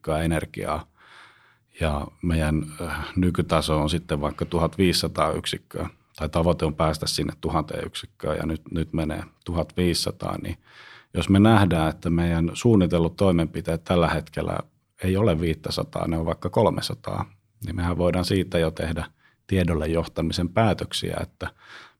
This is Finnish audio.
energiaa, ja meidän nykytaso on sitten vaikka 1500 yksikköä. Tavoite on päästä sinne tuhanteen yksikköön ja nyt, nyt menee 1500, niin jos me nähdään, että meidän suunnitellut toimenpiteet tällä hetkellä ei ole 500, ne on vaikka 300, niin mehän voidaan siitä jo tehdä tiedolle johtamisen päätöksiä, että